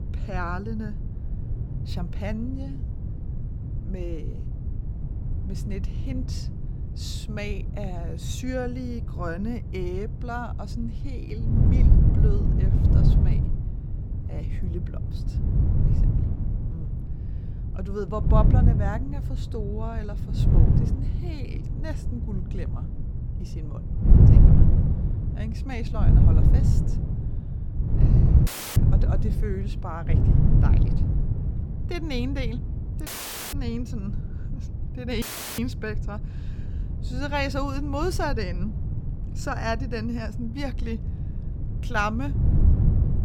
perlende champagne med, med sådan et hint smag af syrlige, grønne æbler og sådan en helt mild, blød eftersmag af hyldeblomst, for eksempel. Mm. Og du ved, hvor boblerne hverken er for store eller for små, det er sådan helt næsten guldglemmer i sin mund tænker man. Ja, ikke? Smagsløgene holder fest, øh, og, det, og, det føles bare rigtig dejligt. Det er den ene del. Det er den ene, sådan, det er den ene Så hvis jeg så ud i den modsatte ende, så er det den her sådan virkelig klamme,